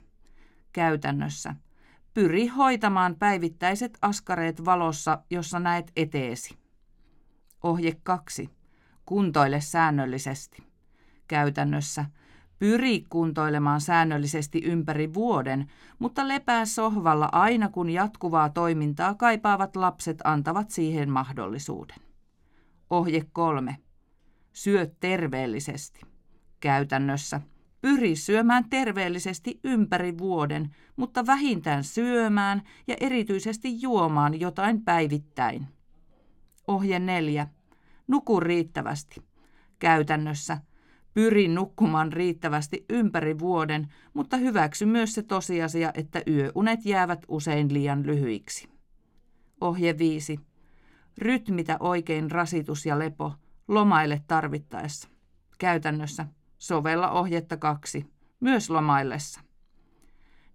Käytännössä. Pyri hoitamaan päivittäiset askareet valossa, jossa näet eteesi. Ohje kaksi. Kuntoile säännöllisesti käytännössä. Pyri kuntoilemaan säännöllisesti ympäri vuoden, mutta lepää sohvalla aina kun jatkuvaa toimintaa kaipaavat lapset antavat siihen mahdollisuuden. Ohje kolme. Syö terveellisesti. Käytännössä. Pyri syömään terveellisesti ympäri vuoden, mutta vähintään syömään ja erityisesti juomaan jotain päivittäin. Ohje neljä. Nuku riittävästi. Käytännössä. Pyrin nukkumaan riittävästi ympäri vuoden, mutta hyväksy myös se tosiasia, että yöunet jäävät usein liian lyhyiksi. Ohje 5. Rytmitä oikein rasitus ja lepo lomaille tarvittaessa. Käytännössä sovella ohjetta kaksi myös lomaillessa.